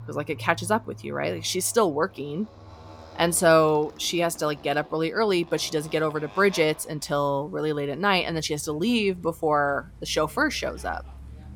like, it catches up with you, right? Like, she's still working, and so she has to like get up really early. But she doesn't get over to Bridget's until really late at night, and then she has to leave before the chauffeur shows up.